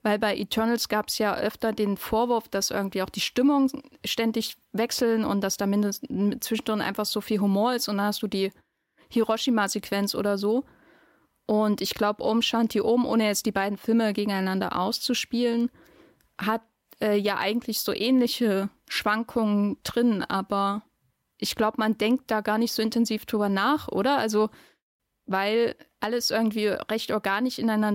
Weil bei Eternals gab es ja öfter den Vorwurf, dass irgendwie auch die Stimmungen ständig wechseln und dass da mindestens zwischendurch einfach so viel Humor ist und da hast du die Hiroshima-Sequenz oder so und ich glaube, Om hier oben, um, ohne jetzt die beiden Filme gegeneinander auszuspielen, hat äh, ja eigentlich so ähnliche Schwankungen drin, aber ich glaube, man denkt da gar nicht so intensiv drüber nach, oder? Also weil alles irgendwie recht organisch